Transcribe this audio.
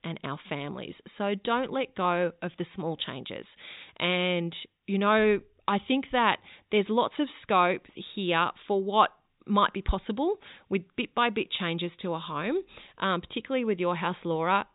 and our families. So don't let go of the small changes. And, you know, I think that there's lots of scope here for what. Might be possible with bit by bit changes to a home, um, particularly with your house, Laura,